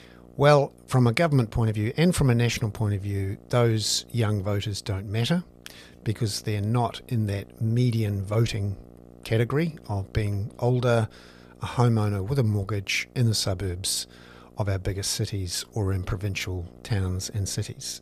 Well, from a government point of view and from a national point of view, those young voters don't matter because they're not in that median voting category of being older, a homeowner with a mortgage in the suburbs. Of our biggest cities, or in provincial towns and cities.